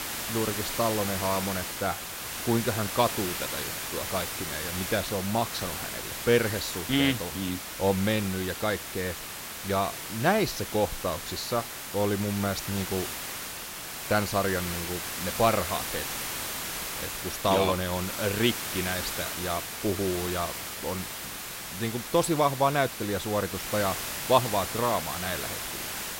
juurikin Stallonen haamon, että kuinka hän katuu tätä juttua kaikkineen ja mitä se on maksanut hänelle. Perhesuhteet mm. on, on mennyt ja kaikkea. Ja näissä kohtauksissa oli mun mielestä niinku tämän sarjan niinku ne parhaat hetket. Et kun Stallonen Joo. on rikki näistä ja puhuu ja on... Niin kuin tosi vahvaa näyttelijäsuoritusta ja vahvaa draamaa näillä hetkillä.